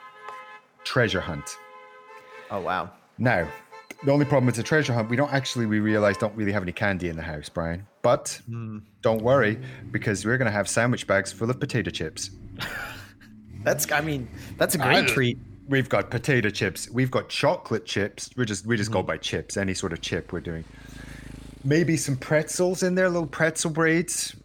treasure hunt. Oh wow! Now, th- the only problem—it's a treasure hunt. We don't actually—we realize—don't really have any candy in the house, Brian. But mm. don't worry, because we're going to have sandwich bags full of potato chips. that's. I mean, that's a great uh, treat. We've got potato chips. We've got chocolate chips. We just we just mm-hmm. go by chips. Any sort of chip we're doing, maybe some pretzels in there, little pretzel braids.